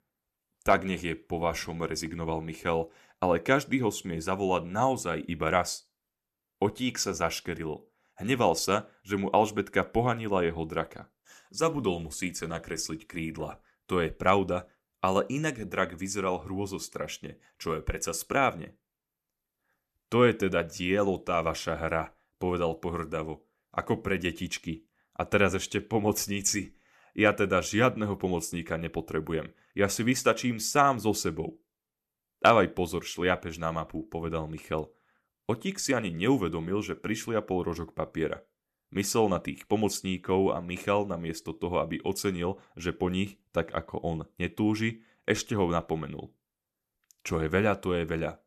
Tak nech je po vašom, rezignoval Michal, ale každý ho smie zavolať naozaj iba raz. Otík sa zaškeril. Hneval sa, že mu Alžbetka pohanila jeho draka. Zabudol mu síce nakresliť krídla, to je pravda, ale inak drak vyzeral hrôzostrašne, čo je predsa správne. To je teda dielo tá vaša hra, povedal pohrdavo, ako pre detičky. A teraz ešte pomocníci. Ja teda žiadneho pomocníka nepotrebujem, ja si vystačím sám so sebou. Dávaj pozor, šliapeš na mapu, povedal Michal. Otík si ani neuvedomil, že prišli a pol rožok papiera. Myslel na tých pomocníkov a Michal, namiesto toho, aby ocenil, že po nich tak ako on netúži, ešte ho napomenul. Čo je veľa, to je veľa,